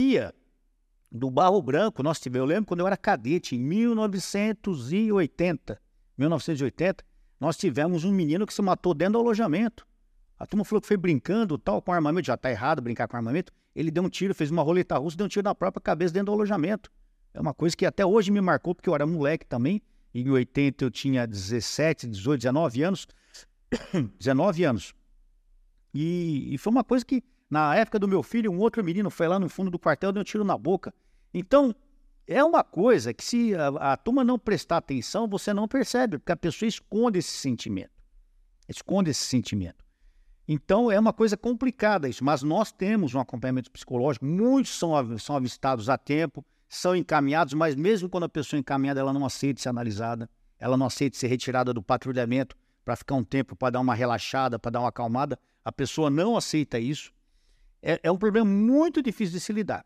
do Barro Branco, nós tivemos, eu lembro quando eu era cadete, em 1980, 1980, nós tivemos um menino que se matou dentro do alojamento, a turma falou que foi brincando e tal, com armamento, já tá errado brincar com armamento, ele deu um tiro, fez uma roleta russa, deu um tiro na própria cabeça dentro do alojamento, é uma coisa que até hoje me marcou, porque eu era moleque também, em 80 eu tinha 17, 18, 19 anos, 19 anos, e, e foi uma coisa que na época do meu filho, um outro menino foi lá no fundo do quartel e deu um tiro na boca. Então, é uma coisa que, se a, a turma não prestar atenção, você não percebe, porque a pessoa esconde esse sentimento. Esconde esse sentimento. Então, é uma coisa complicada isso. Mas nós temos um acompanhamento psicológico, muitos são, são avistados a tempo, são encaminhados, mas mesmo quando a pessoa é encaminhada, ela não aceita ser analisada, ela não aceita ser retirada do patrulhamento para ficar um tempo para dar uma relaxada, para dar uma acalmada, a pessoa não aceita isso. É um problema muito difícil de se lidar.